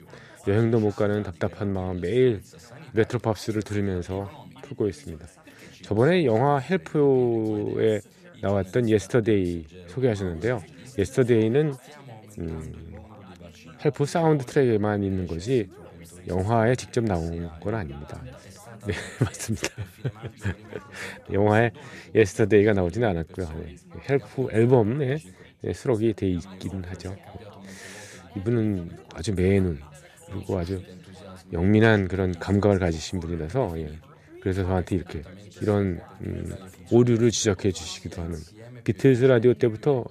여행도 못 가는 답답한 마음 매일 레트로 팝스를 들으면서 풀고 있습니다. 저번에 영화 헬프에 나왔던 예스터데이 Yesterday 소개하셨는데요. 예스터데이는 음~ 헬프 사운드 트랙에만 있는 거지 영화에 직접 나온 건 아닙니다. 네 맞습니다. 영화에 예스터데이가 나오지는 않았고요. 헬프 앨범 네. Help, 앨범에 예, 수록이 돼 있기는 하죠. 예. 이분은 아주 매의눈 그리고 아주 영민한 그런 감각을 가지신 분이라서 예. 그래서 저한테 이렇게 이런 음, 오류를 지적해 주시기도 하는 비틀스 라디오 때부터